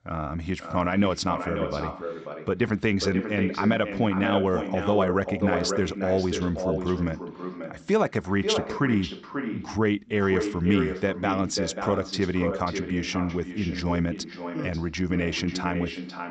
Uh, I'm a huge proponent. I know it's not for everybody but different things and, and i'm at a point now where although i recognize there's always room for improvement i feel like i've reached a pretty great area for me that balances productivity and contribution with enjoyment mm. and rejuvenation time with